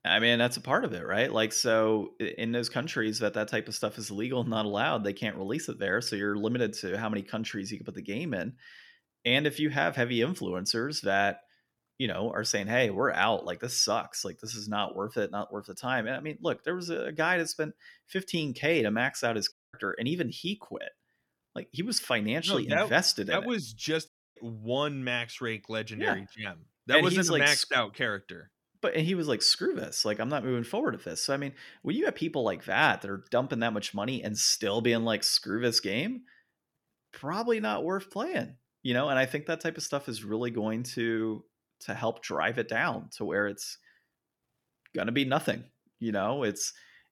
I mean, that's a part of it, right? Like so in those countries that that type of stuff is illegal and not allowed, they can't release it there, so you're limited to how many countries you can put the game in. And if you have heavy influencers that, you know, are saying, "Hey, we're out. Like this sucks. Like this is not worth it. Not worth the time." And I mean, look, there was a, a guy that spent 15k to max out his character, and even he quit. Like he was financially no, that, invested. That, in that it. was just get one max rank legendary yeah. gem. That was his like, maxed out character. But and he was like, "Screw this. Like I'm not moving forward with this." So I mean, when you have people like that that are dumping that much money and still being like, "Screw this game," probably not worth playing you know and i think that type of stuff is really going to to help drive it down to where it's going to be nothing you know it's